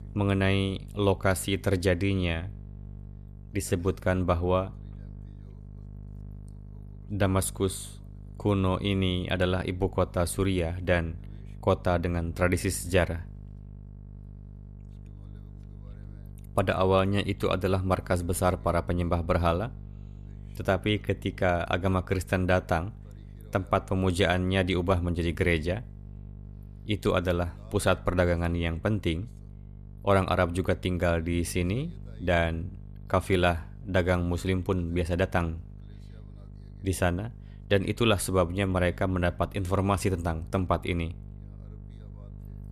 Mengenai lokasi terjadinya, disebutkan bahwa Damaskus kuno ini adalah ibu kota Suriah dan kota dengan tradisi sejarah. Pada awalnya, itu adalah markas besar para penyembah berhala. Tetapi, ketika agama Kristen datang, tempat pemujaannya diubah menjadi gereja, itu adalah pusat perdagangan yang penting. Orang Arab juga tinggal di sini, dan kafilah dagang Muslim pun biasa datang di sana dan itulah sebabnya mereka mendapat informasi tentang tempat ini.